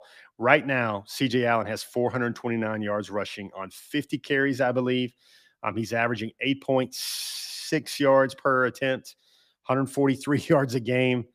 Right now, CJ Allen has 429 yards rushing on 50 carries, I believe. Um, he's averaging 8.6 yards per attempt, 143 yards a game.